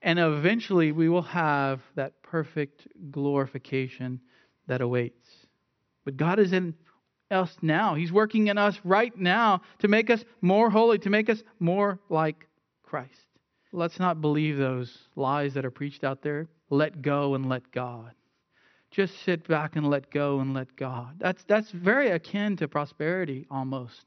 And eventually we will have that perfect glorification that awaits. But God is in. Else now. He's working in us right now to make us more holy, to make us more like Christ. Let's not believe those lies that are preached out there. Let go and let God. Just sit back and let go and let God. That's, that's very akin to prosperity, almost,